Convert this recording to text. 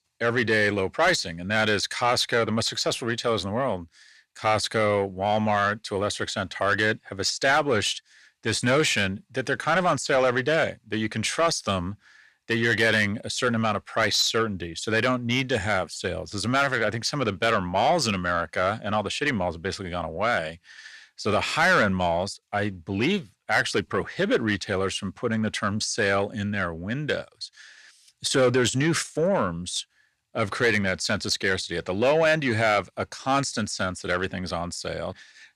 everyday low pricing. And that is Costco, the most successful retailers in the world. Costco, Walmart, to a lesser extent, Target have established this notion that they're kind of on sale every day, that you can trust them that you're getting a certain amount of price certainty. So they don't need to have sales. As a matter of fact, I think some of the better malls in America and all the shitty malls have basically gone away. So the higher end malls, I believe, actually prohibit retailers from putting the term sale in their windows. So there's new forms. Of creating that sense of scarcity. At the low end, you have a constant sense that everything's on sale.